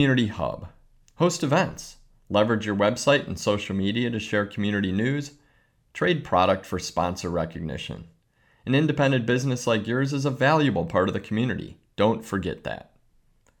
hub. Host events. Leverage your website and social media to share community news. Trade product for sponsor recognition. An independent business like yours is a valuable part of the community. Don't forget that.